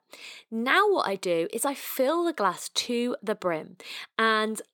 Now, what I do is I fill the glass to the brim and